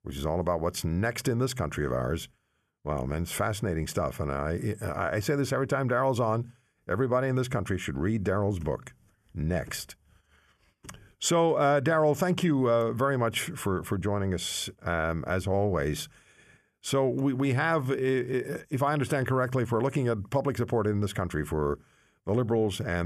which is all about what's next in this country of ours. Well, I man, it's fascinating stuff. And I, I say this every time Daryl's on. Everybody in this country should read Daryl's book next. So, uh, Daryl, thank you uh, very much for, for joining us, um, as always. So, we, we have, if I understand correctly, if we're looking at public support in this country for the liberals